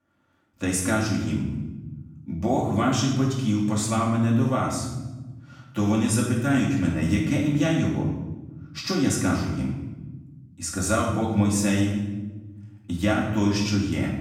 та й скажу їм: Бог ваших батьків послав мене до вас, то вони запитають мене, яке ім'я Його, що я скажу їм. І сказав Бог Мойсеєві: Я той, що є.